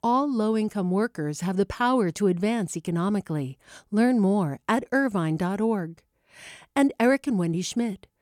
all low-income workers have the power to advance economically learn more at irvine.org and Eric and Wendy Schmidt